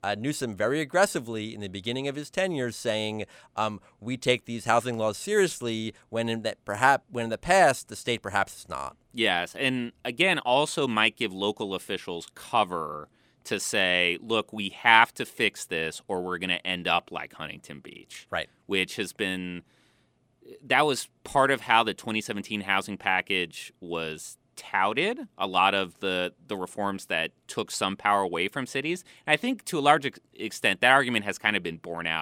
Uh, Newsom very aggressively in the beginning of his tenure saying, um, "We take these housing laws seriously," when that perhaps when in the past the state perhaps is not. Yes, and again, also might give local officials cover to say, "Look, we have to fix this, or we're going to end up like Huntington Beach," right, which has been that was part of how the 2017 housing package was touted a lot of the, the reforms that took some power away from cities and i think to a large extent that argument has kind of been borne